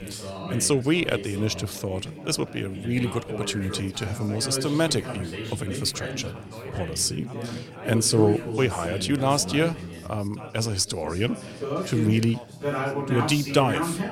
And so we at the initiative thought this would be a really good opportunity to have a more systematic view of infrastructure policy. And so we hired you last year um, as a historian to really. Do a deep dive